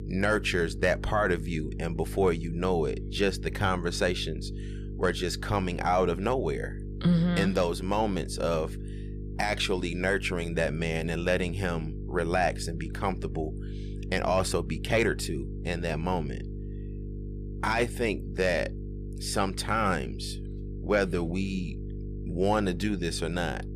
Nurtures that part of you, and before you know it, just the conversations were just coming out of nowhere mm-hmm. in those moments of actually nurturing that man and letting him relax and be comfortable and also be catered to in that moment. I think that sometimes, whether we want to do this or not,